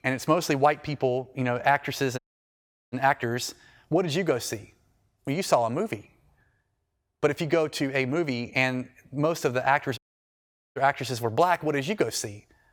and it's mostly white people you know actresses and actors what did you go see well you saw a movie but if you go to a movie and most of the actors or actresses were black what did you go see